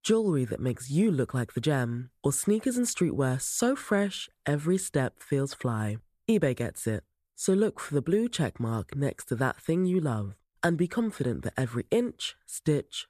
jewelry that makes you look like the gem, or sneakers and streetwear so fresh every step feels fly. eBay gets it. So look for the blue check mark next to that thing you love. And be confident that every inch, stitch,